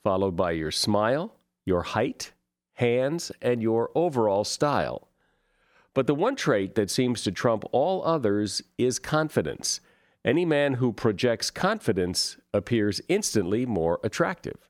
followed by your smile, your height, hands, and your overall style. But the one trait that seems to trump all others is confidence. Any man who projects confidence appears instantly more attractive.